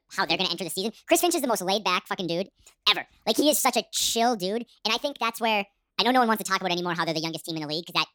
how they're gonna enter the season. Chris Finch is the most laid back fucking dude ever. Like he is such a chill dude, and I think that's where I know no one wants to talk about anymore how they're the youngest team in the league because that